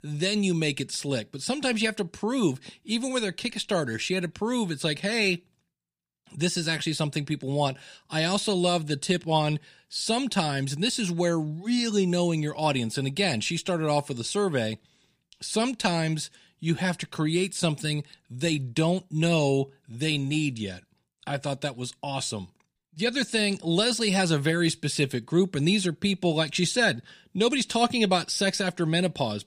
then you make it slick." But sometimes you have to prove, even with a Kickstarter. She had to prove it's like, "Hey, this is actually something people want." I also love the tip on sometimes, and this is where really knowing your audience. And again, she started off with a survey. Sometimes. You have to create something they don't know they need yet. I thought that was awesome. The other thing, Leslie has a very specific group and these are people like she said, nobody's talking about sex after menopause,